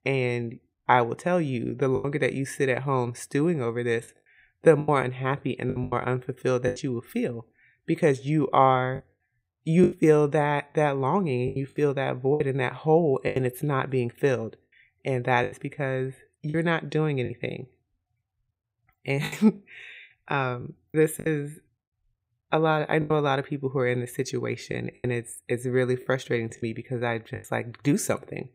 And I will tell you, the longer that you sit at home stewing over this, the more unhappy and the more unfulfilled that you will feel because you are you feel that that longing and you feel that void and that hole and it's not being filled. And that is because you're not doing anything. And um this is a lot of, I know a lot of people who are in this situation and it's it's really frustrating to me because I just like do something